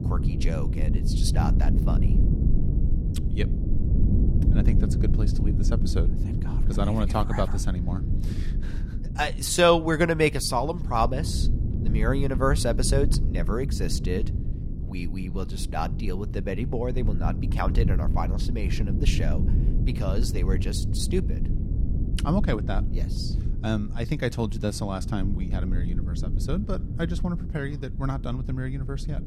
quirky joke, and it's just not that funny. Yep. And I think that's a good place to leave this episode. Thank God, because really I don't want to talk about this anymore. uh, so we're going to make a solemn promise: the mirror universe episodes never existed. We we will just not deal with them anymore. They will not be counted in our final summation of the show because they were just stupid. I'm okay with that. Yes, um, I think I told you this the last time we had a mirror universe episode, but I just want to prepare you that we're not done with the mirror universe yet.